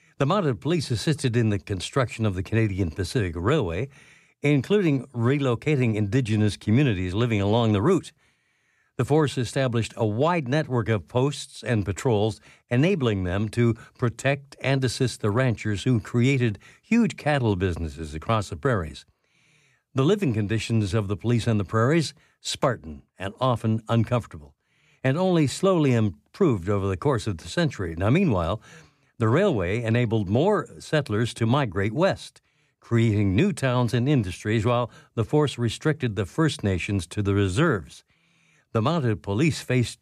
The mounted police assisted in the construction of the Canadian Pacific Railway, including relocating indigenous communities living along the route. The force established a wide network of posts and patrols, enabling them to protect and assist the ranchers who created huge cattle businesses across the prairies. The living conditions of the police on the prairies, spartan and often uncomfortable, and only slowly improved over the course of the century. Now, meanwhile, the railway enabled more settlers to migrate west, creating new towns and industries, while the force restricted the First Nations to the reserves. The mounted police faced